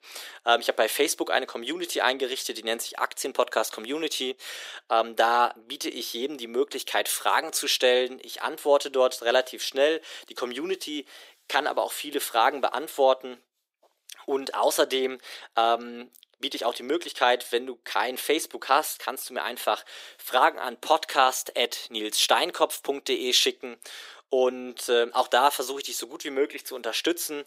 Ähm, ich habe bei Facebook eine Community eingerichtet, die nennt sich Aktien Podcast Community. Ähm, da biete ich jedem die Möglichkeit, Fragen zu stellen. Ich antworte dort relativ schnell. Die Community kann aber auch viele Fragen beantworten. Und außerdem... Ähm, biete ich auch die Möglichkeit, wenn du kein Facebook hast, kannst du mir einfach Fragen an podcast.nilssteinkopf.de schicken und äh, auch da versuche ich dich so gut wie möglich zu unterstützen.